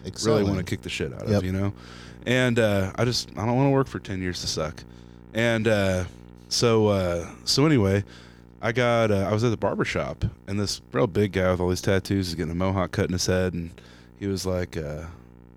Excellent. really want to kick the shit out of. Yep. You know, and uh, I just I don't want to work for ten years to suck. And uh, so uh, so anyway, I got uh, I was at the barber shop and this real big guy with all these tattoos is getting a mohawk cut in his head, and he was like,